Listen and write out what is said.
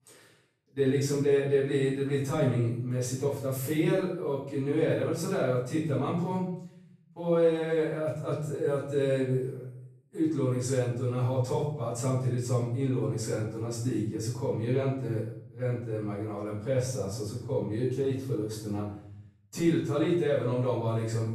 Det, är liksom, det, det blir timingmässigt ofta fel och nu är det väl sådär att tittar man på på eh, att, att, att eh, utlåningsräntorna har toppat samtidigt som inlåningsräntorna stiger så kommer ju räntemarginalen pressas och så kommer ju kreditförlusterna tillta lite även om de var liksom,